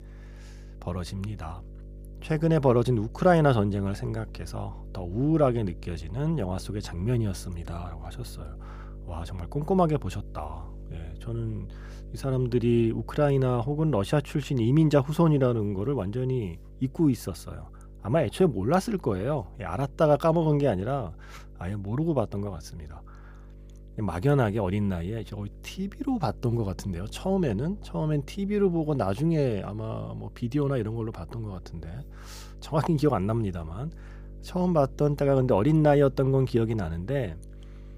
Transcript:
벌어집니다. 최근에 벌어진 우크라이나 전쟁을 생각해서 더 우울하게 느껴지는 영화 속의 장면이었습니다라고 하셨어요. 와 정말 꼼꼼하게 보셨다. 예, 저는 이 사람들이 우크라이나 혹은 러시아 출신 이민자 후손이라는 것을 완전히 잊고 있었어요. 아마 애초에 몰랐을 거예요. 알았다가 까먹은 게 아니라 아예 모르고 봤던 것 같습니다. 막연하게 어린 나이에 t v 로 봤던 것 같은데요. 처음에는 처음엔 티비로 보고 나중에 아마 뭐 비디오나 이런 걸로 봤던 것 같은데 정확히 기억 안 납니다만 처음 봤던 때가 근데 어린 나이였던 건 기억이 나는데